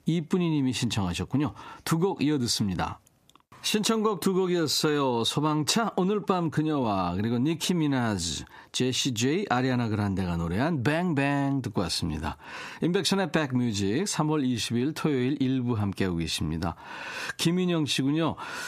이쁜이 님이 신청하셨군요. 두곡 이어 듣습니다. 신청곡 두 곡이었어요. 소방차, 오늘 밤 그녀와, 그리고 니키 미나즈, 제시제이, 아리아나 그란데가 노래한 뱅뱅. 듣고 왔습니다. 인벡션의 백뮤직, 3월 20일 토요일 일부 함께하고 계십니다. 김인영 씨군요.